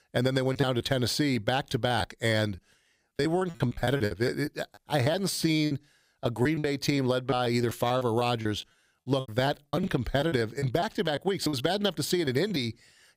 and then they went down to Tennessee back to back, and they weren't competitive. It, it, I hadn't seen a Green Bay team led by either Favre or Rodgers look that uncompetitive in back-to-back weeks. It was bad enough to see it in Indy.